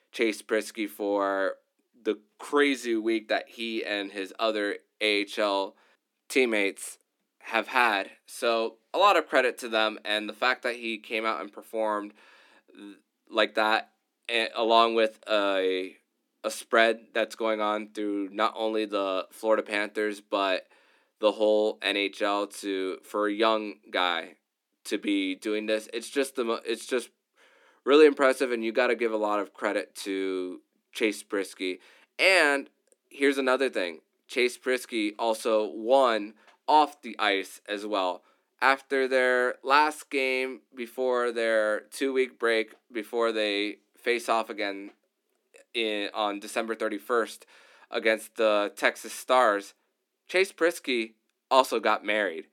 chase Prisky for the crazy week that he and his other ahl teammates have had so a lot of credit to them and the fact that he came out and performed th- like that and, along with a a spread that's going on through not only the Florida Panthers but the whole NHL to for a young guy to be doing this it's just the mo- it's just really impressive and you got to give a lot of credit to Chase Brisky and here's another thing Chase Brisky also won off the ice as well. After their last game before their two week break, before they face off again in, on December 31st against the Texas Stars, Chase Priskey also got married.